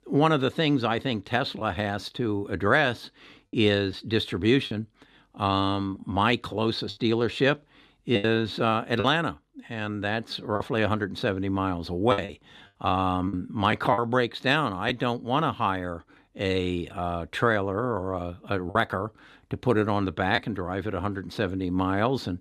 one of the things I think Tesla has to address is distribution. Um, my closest dealership is uh, Atlanta, and that's roughly 170 miles away. Um, my car breaks down. I don't want to hire a uh, trailer or a, a wrecker to put it on the back and drive it 170 miles, and